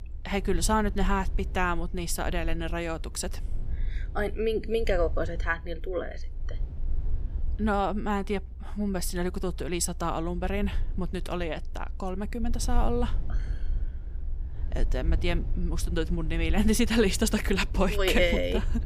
he kyllä saa nyt ne häät pitää, mutta niissä on edelleen ne rajoitukset, Ai, minkä kokoiset hän niillä tulee sitten? No mä en tiedä, mun mielestä siinä oli kututtu yli sata alun perin, mutta nyt oli, että 30 saa olla. Oh. Et en mä tiedä, musta tuntuu, että mun nimi sitä listasta kyllä poikkea, ei. Mutta